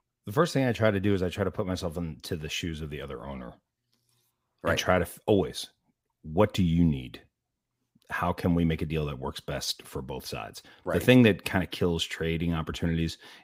The first thing I try to do is I try to put myself into the shoes of the other owner. Right. I try to f- always, what do you need? How can we make a deal that works best for both sides? Right. The thing that kind of kills trading opportunities